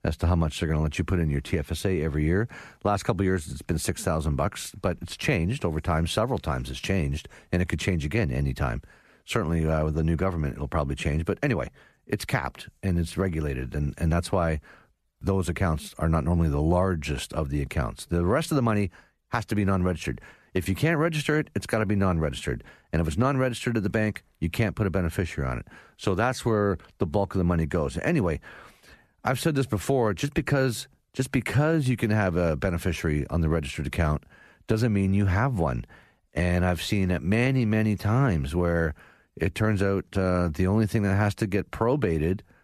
As to how much they're going to let you put in your TFSA every year. Last couple of years, it's been 6000 bucks, but it's changed over time several times. It's changed, and it could change again any time. Certainly, uh, with the new government, it'll probably change. But anyway, it's capped and it's regulated, and, and that's why those accounts are not normally the largest of the accounts. The rest of the money has to be non registered. If you can't register it, it's got to be non registered. And if it's non registered at the bank, you can't put a beneficiary on it. So that's where the bulk of the money goes. Anyway, I've said this before just because just because you can have a beneficiary on the registered account doesn't mean you have one and I've seen it many many times where it turns out uh, the only thing that has to get probated